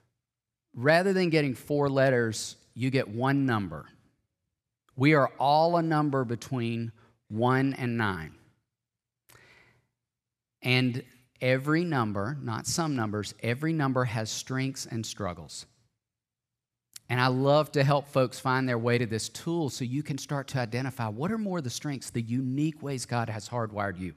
rather than getting four letters, you get one number we are all a number between 1 and 9 and every number not some numbers every number has strengths and struggles and i love to help folks find their way to this tool so you can start to identify what are more the strengths the unique ways god has hardwired you